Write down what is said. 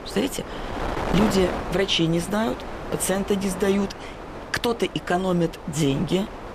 представляете, люди, врачи не знают, пациенты не сдают. Кто-то экономит деньги,